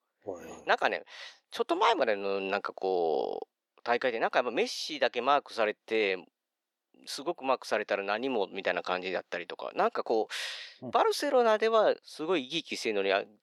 い。なんかね、ちょっと前までのなんかこう、大会でなんかやっぱメッシーだけマークされて、すごくマークされたら何もみたいな感じだったりとか、なんかこう、バルセロナではすごいいい気せるのに